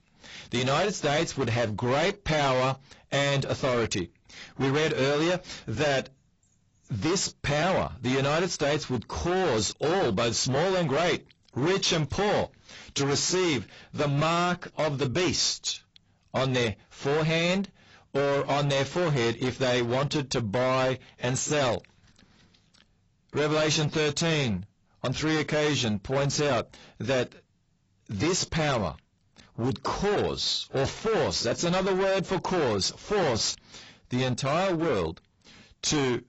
The United States would have great power and authority. We read earlier that this power, the United States would cause all, both small and great, rich and poor, to receive the mark of the beast on their forehand or on their forehead if they wanted to buy and sell. Revelation 13, on three occasions, points out that this power, would cause or force, that's another word for cause, force the entire world to